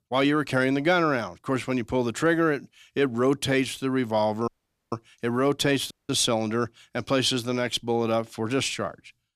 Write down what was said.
while you were carrying the gun around. of course, when you pull the trigger, it, it rotates the revolver, it rotates the cylinder, and places the next bullet up for discharge.